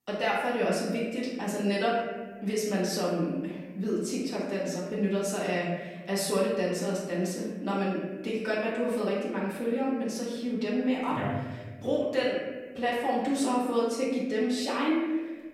Og derfor er det også vigtigt, altså netop hvis man som hvid TikTok-danser benytter sig af, sorte sorte danseres danse. Når man, det kan godt være, at du har fået rigtig mange følgere, men så hiv dem med op. Ja. Brug den platform du så har fået til at give dem shine.